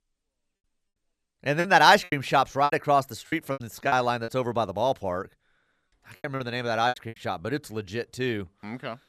And then that ice cream shop's right across the street from the skyline. That's over by the ballpark. I can't remember the name of that ice cream shop, but it's legit too. Okay.